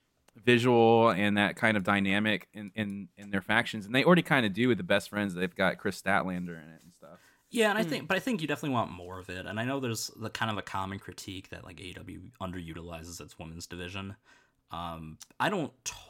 visual and that kind of dynamic in, in in their factions and they already kind of do with the best friends they've got chris statlander in it and stuff yeah and i mm. think but i think you definitely want more of it and i know there's the kind of a common critique that like aw underutilizes its women's division um i don't